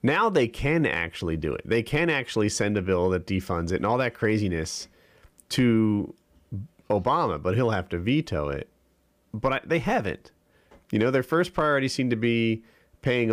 Now they can actually do it. They can actually send a bill that defunds it and all that craziness to Obama, but he'll have to veto it. But I, they haven't. You know, their first priority seemed to be paying